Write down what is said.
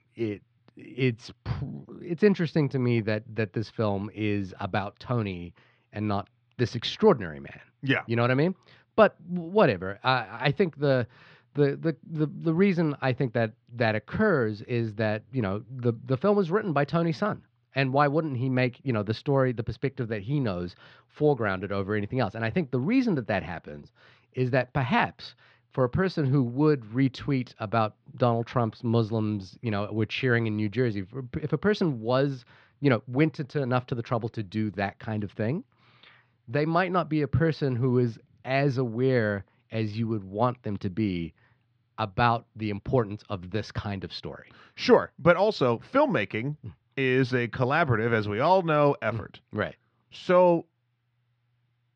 it. It's. It's interesting to me that that this film is about Tony and not. This extraordinary man. Yeah, you know what I mean. But whatever. I, I think the, the the the the reason I think that that occurs is that you know the the film was written by Tony Sun, and why wouldn't he make you know the story, the perspective that he knows foregrounded over anything else? And I think the reason that that happens is that perhaps for a person who would retweet about Donald Trump's Muslims, you know, were cheering in New Jersey, if, if a person was you know went to, to enough to the trouble to do that kind of thing they might not be a person who is as aware as you would want them to be about the importance of this kind of story sure but also filmmaking is a collaborative as we all know effort right so